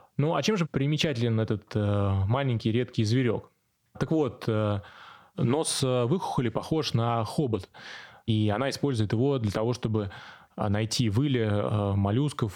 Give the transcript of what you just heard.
Ну, а чем же примечателен этот маленький редкий зверек? Так вот, нос выхухоли похож на хобот. И она использует его для того, чтобы найти выли моллюсков,